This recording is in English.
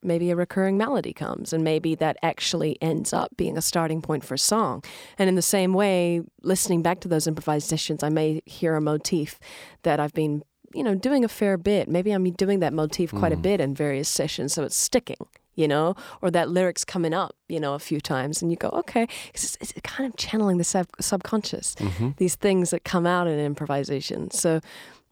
maybe a recurring melody comes and maybe that actually ends up being a starting point for a song. And in the same way, listening back to those improvised sessions, I may hear a motif that I've been, you know, doing a fair bit. Maybe I'm doing that motif quite mm. a bit in various sessions, so it's sticking you know or that lyrics coming up, you know, a few times and you go okay, it's, it's kind of channeling the sub, subconscious, mm-hmm. these things that come out in improvisation. So